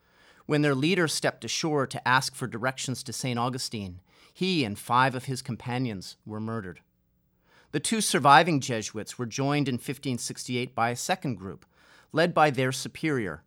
When their leader stepped ashore to ask for directions to St. Augustine, he and five of his companions were murdered. The two surviving Jesuits were joined in 1568 by a second group, led by their superior,